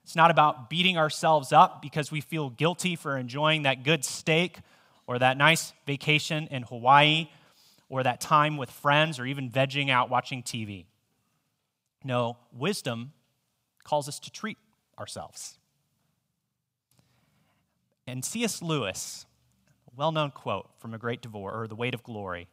It's not about beating ourselves up because we feel guilty for enjoying that good steak or that nice vacation in Hawaii or that time with friends or even vegging out watching TV. No, wisdom calls us to treat ourselves and c.s. lewis, a well-known quote from a great devour or the weight of glory,